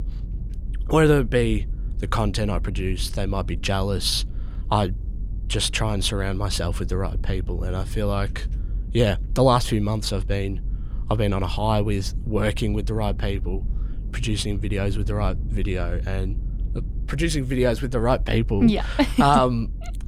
whether it be the content i produce they might be jealous i just try and surround myself with the right people and i feel like yeah the last few months i've been i've been on a high with working with the right people producing videos with the right video and producing videos with the right people. Yeah. um,